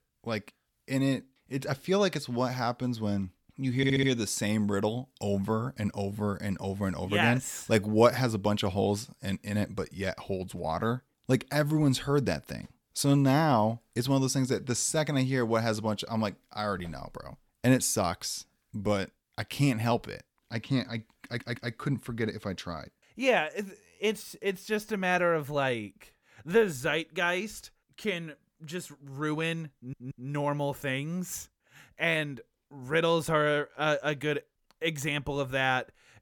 Like in it it I feel like it's what happens when you hear the same riddle over and over and over and over yes. again. Like what has a bunch of holes in, in it but yet holds water? like everyone's heard that thing so now it's one of those things that the second i hear what has a bunch i'm like i already know bro and it sucks but i can't help it i can't i, I couldn't forget it if i tried yeah it's it's just a matter of like the zeitgeist can just ruin normal things and riddles are a, a good example of that